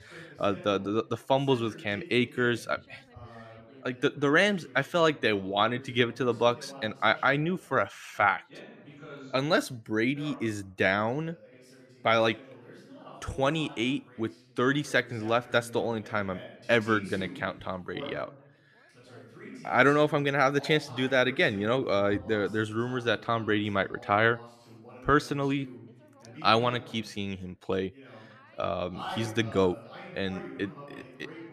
uh, the, the the fumbles with Cam Akers. I, man, like the, the Rams, I felt like they wanted to give it to the Bucks, and I, I knew for a fact, unless Brady is down by like twenty eight with thirty seconds left, that's the only time I'm ever gonna count Tom Brady out. I don't know if I'm gonna have the chance to do that again. You know, uh, there, there's rumors that Tom Brady might retire. Personally, I want to keep seeing him play. Um, he's the goat, and it it. it